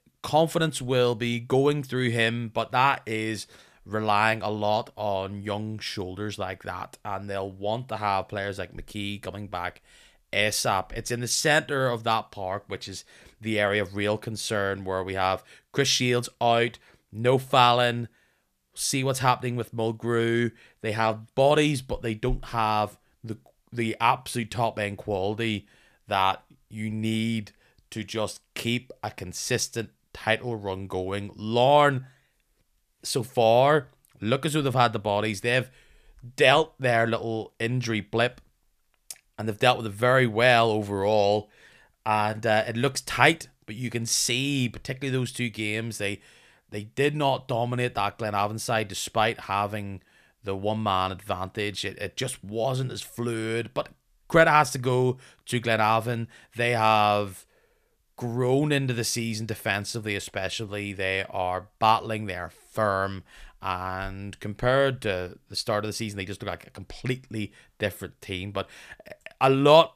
Confidence will be going through him. But that is... Relying a lot on young shoulders like that. And they'll want to have players like McKee coming back ASAP. It's in the centre of that park. Which is the area of real concern. Where we have Chris Shields out. No Fallon. See what's happening with Mulgrew. They have bodies. But they don't have the, the absolute top end quality. That you need to just keep a consistent title run going. Lorne so far, look as though they've had the bodies, they've dealt their little injury blip and they've dealt with it very well overall and uh, it looks tight, but you can see, particularly those two games, they they did not dominate that Glen side despite having the one man advantage, it, it just wasn't as fluid, but credit has to go to Glen they have grown into the season defensively especially they are battling, they are Firm and compared to the start of the season, they just look like a completely different team. But a lot